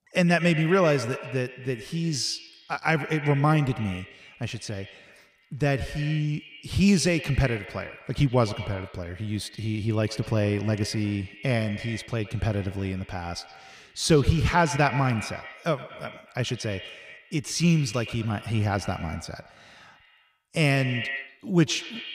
and that made me realize that that that he's i it reminded me i should say that he he's a competitive player like he was a competitive player he used he he likes to play legacy and he's played competitively in the past so he has that mindset oh, um, i should say it seems like he might he has that mindset and which